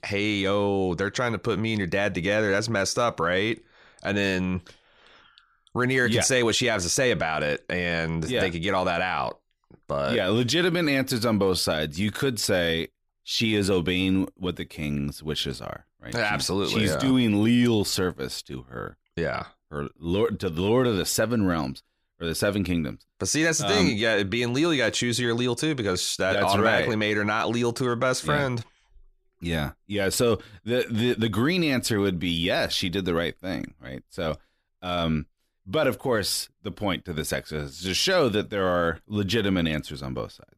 Hey, yo, they're trying to put me and your dad together. That's messed up, right? And then Rainier yeah. can say what she has to say about it and yeah. they could get all that out. But yeah, legitimate answers on both sides. You could say she is obeying what the king's wishes are. Right. She's, Absolutely, she's yeah. doing leal service to her. Yeah, Or lord to the Lord of the Seven Realms or the Seven Kingdoms. But see, that's the um, thing. Yeah. being leal. You got to choose your leal too, because that that's automatically right. made her not leal to her best friend. Yeah. yeah, yeah. So the the the green answer would be yes. She did the right thing, right? So, um, but of course, the point to this exercise is to show that there are legitimate answers on both